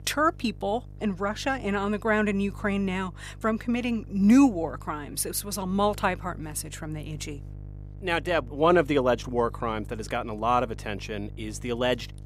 people in Russia and on the ground in Ukraine now from committing new war crimes. This was a multi part message from the AG. Now, Deb, one of the alleged war crimes that has gotten a lot of attention is the alleged